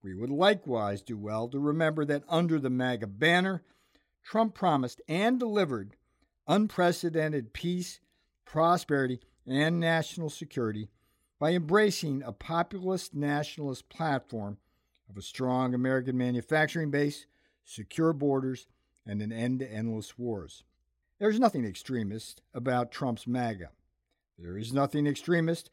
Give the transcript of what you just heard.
We would likewise do well to remember that under the MAGA banner, Trump promised and delivered unprecedented peace, prosperity, and national security by embracing a populist nationalist platform of a strong American manufacturing base, secure borders, and an end to endless wars. There is nothing extremist about Trump's MAGA. There is nothing extremist